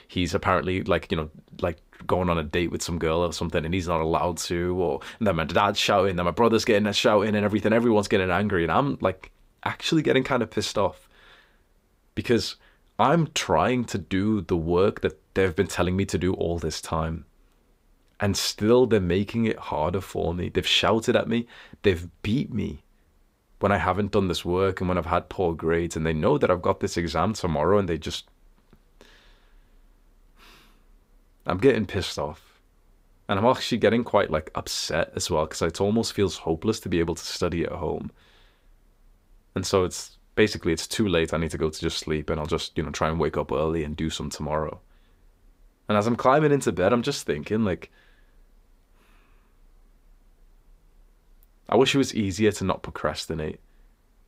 he's apparently like you know like going on a date with some girl or something, and he's not allowed to. Or and then my dad's shouting. Then my brother's getting a shouting, and everything. Everyone's getting angry, and I'm like actually getting kind of pissed off because I'm trying to do the work that they've been telling me to do all this time. and still they're making it harder for me. they've shouted at me. they've beat me. when i haven't done this work and when i've had poor grades and they know that i've got this exam tomorrow and they just. i'm getting pissed off. and i'm actually getting quite like upset as well because it almost feels hopeless to be able to study at home. and so it's basically it's too late. i need to go to just sleep and i'll just you know try and wake up early and do some tomorrow. And as I'm climbing into bed, I'm just thinking, like, I wish it was easier to not procrastinate.